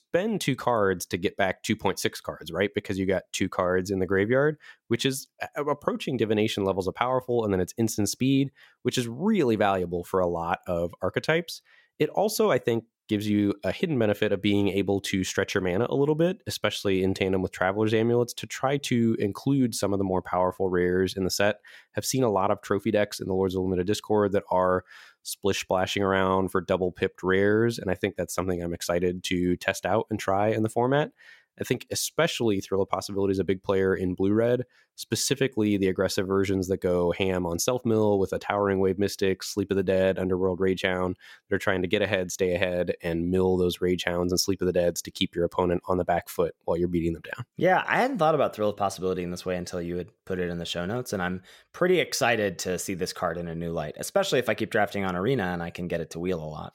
two cards to get back 2.6 cards, right? Because you got two cards in the graveyard, which is approaching divination levels of powerful, and then it's instant speed, which is really valuable for a lot of archetypes. It also, I think. Gives you a hidden benefit of being able to stretch your mana a little bit, especially in tandem with Traveler's Amulets, to try to include some of the more powerful rares in the set. Have seen a lot of trophy decks in the Lords of the Limited Discord that are splish-splashing around for double-pipped rares. And I think that's something I'm excited to test out and try in the format. I think, especially Thrill of Possibilities, a big player in Blue Red. Specifically, the aggressive versions that go ham on self mill with a towering wave mystic, sleep of the dead, underworld rage hound that are trying to get ahead, stay ahead, and mill those rage hounds and sleep of the deads to keep your opponent on the back foot while you're beating them down. Yeah, I hadn't thought about thrill of possibility in this way until you had put it in the show notes. And I'm pretty excited to see this card in a new light, especially if I keep drafting on arena and I can get it to wheel a lot.